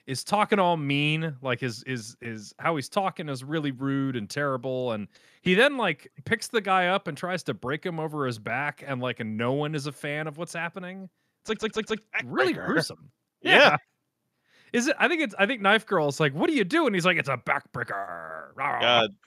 is talking all mean. Like his, is, is how he's talking is really rude and terrible. And he then like picks the guy up and tries to break him over his back. And like, and no one is a fan of what's happening. It's like really gruesome. Yeah. yeah. Is it? I think it's, I think knife girl is like, what do you do? And he's like, it's a backbreaker. Uh,